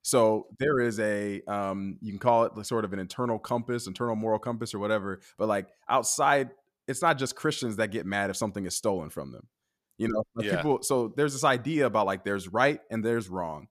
So there is a, um, you can call it sort of an internal compass, internal moral compass, or whatever. But like outside, it's not just Christians that get mad if something is stolen from them you know like yeah. people so there's this idea about like there's right and there's wrong